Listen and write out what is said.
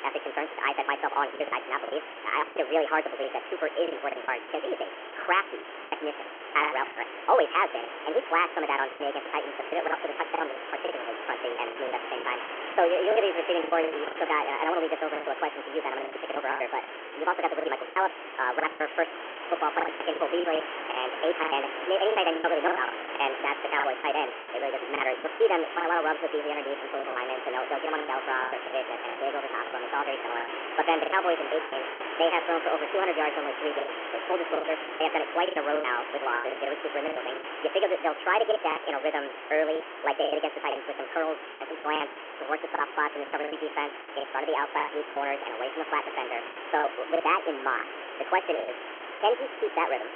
ethic concerns which i said myself on here that i do not believe i find it really hard to believe that cooper isn't working hard because he is a Crafty technician as a route runner always has been, and he flashed some of that on Sunday against the Titans. The pivot route for the touchdown was particularly crunchy and smooth at the same time. So you're, you look at these receiving core. You've also got, and I, and I want to lead this over into a question to you, Ben. I'm going to make you pick an over/under, but you've also got the rookie Michael Gallup, uh, rapper first football player, second Cole Beasley, and a tight end. Any tight end you don't really know about. And that's the Cowboys' tight end. It really doesn't matter. You'll see them try a lot of rubs with Beasley underneath from close alignments. And they'll, they'll get him on a shallow cross or a pivot and a, and a dig over top of him. It's all very similar. But, Ben, the Cowboys in eight games, they have thrown for over 200 yards in only three games. So, full disclosure, they have done it twice in a row now with losses. Did it with Cooper in the building. You figure that they'll try to get Dak in a rhythm early like they did against the Titans with some curls and some slants to work the soft spots in his cover 3 defense in front of the outside deep corners and away from the flat defender. So with that in mind, the question is, can he keep that rhythm?